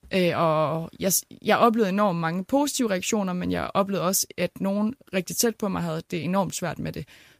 Øh, og jeg, jeg oplevede enormt mange positive reaktioner, men jeg oplevede også, at nogen rigtig tæt på mig havde det enormt svært med det,